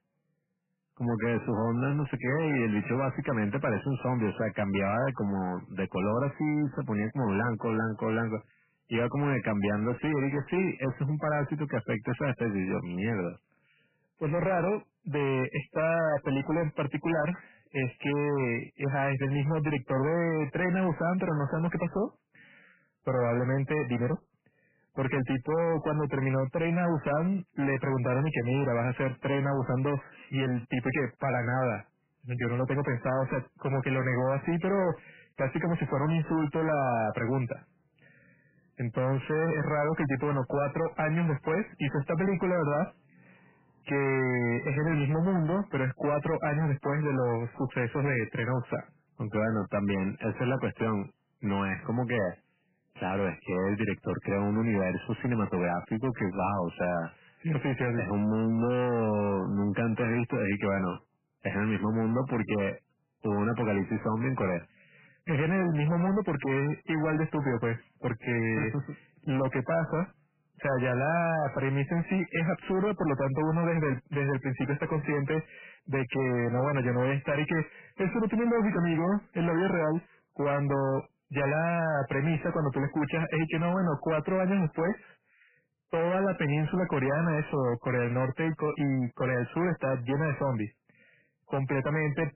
Como que de sus ondas, no sé qué. Y el bicho básicamente parece un zombie, o sea, cambiaba de, como de color así, se ponía como blanco, blanco, blanco. Iba como cambiando así. Y dije, sí, eso es un parásito que afecta a esa especie. Y yo, mierda. Pues lo raro de esta película en particular. Es que es del mismo director de Trena Busan, pero no sabemos qué pasó. Probablemente dinero. Porque el tipo cuando terminó Trena Busan, le preguntaron y que mira, vas a hacer Trena Busan 2. Y el tipo y que para nada. Yo no lo tengo pensado, o sea, como que lo negó así, pero casi como si fuera un insulto la pregunta. Entonces es raro que el tipo, bueno, cuatro años después hizo esta película, ¿verdad? que es en el mismo mundo, pero es cuatro años después de los sucesos de Usar. Aunque bueno, también, esa es la cuestión. No es como que, claro, es que el director creó un universo cinematográfico que, wow, o sea, sí, sí, sí, sí. es un mundo nunca antes visto, decir que bueno, es en el mismo mundo porque hubo un apocalipsis zombie en Corea. Es en el mismo mundo porque es igual de estúpido, pues, porque lo que pasa... O sea, ya la premisa en sí es absurda, por lo tanto, uno desde el, desde el principio está consciente de que no, bueno, yo no voy a estar y que eso no tiene lógica, amigo, en la vida real. Cuando ya la premisa, cuando tú la escuchas, es y que no, bueno, cuatro años después, toda la península coreana, eso, Corea del Norte y Corea del Sur, está llena de zombies. Completamente